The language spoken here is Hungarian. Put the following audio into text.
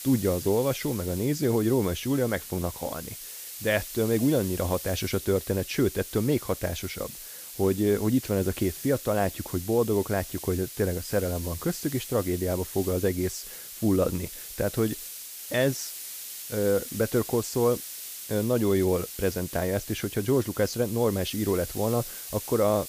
tudja az olvasó, meg a néző, hogy Róma és Júlia meg fognak halni de ettől még ugyannyira hatásos a történet, sőt, ettől még hatásosabb, hogy, hogy, itt van ez a két fiatal, látjuk, hogy boldogok, látjuk, hogy tényleg a szerelem van köztük, és tragédiába fog az egész fulladni. Tehát, hogy ez uh, Better Call Saul, uh, nagyon jól prezentálja ezt, és hogyha George Lucas normális író lett volna, akkor